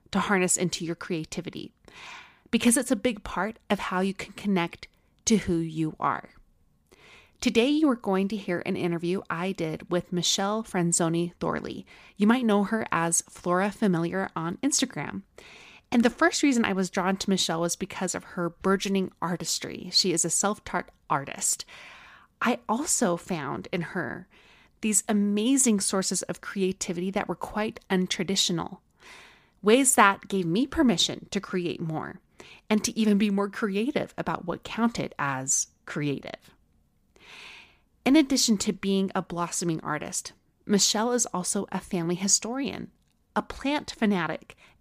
to harness into your creativity because it's a big part of how you can connect to who you are. Today, you are going to hear an interview I did with Michelle Franzoni Thorley. You might know her as Flora Familiar on Instagram. And the first reason I was drawn to Michelle was because of her burgeoning artistry. She is a self taught artist. I also found in her. These amazing sources of creativity that were quite untraditional, ways that gave me permission to create more and to even be more creative about what counted as creative. In addition to being a blossoming artist, Michelle is also a family historian, a plant fanatic,